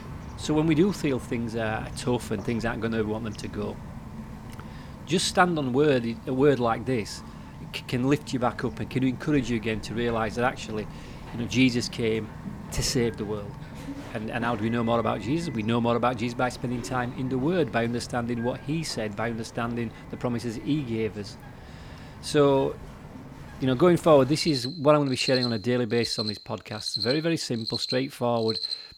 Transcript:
So when we do feel things are tough and things aren't going to want them to go. Just stand on word. A word like this can lift you back up, and can encourage you again to realize that actually, you know, Jesus came to save the world. And and how do we know more about Jesus? We know more about Jesus by spending time in the Word, by understanding what He said, by understanding the promises He gave us. So you know going forward this is what i'm going to be sharing on a daily basis on these podcasts very very simple straightforward